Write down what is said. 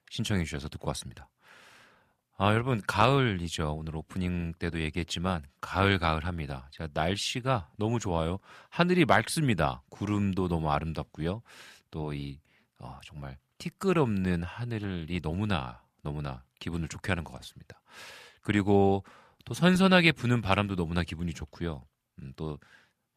신청해 주셔서 듣고 왔습니다. 아 여러분 가을이죠. 오늘 오프닝 때도 얘기했지만 가을 가을합니다. 날씨가 너무 좋아요. 하늘이 맑습니다. 구름도 너무 아름답고요. 또이 정말 티끌 없는 하늘이 너무나 너무나 기분을 좋게 하는 것 같습니다. 그리고 또, 선선하게 부는 바람도 너무나 기분이 좋고요 음, 또,